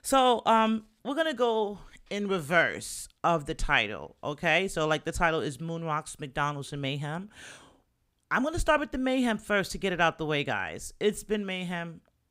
So um, we're gonna go in reverse of the title okay so like the title is moon rocks mcdonald's and mayhem i'm going to start with the mayhem first to get it out the way guys it's been mayhem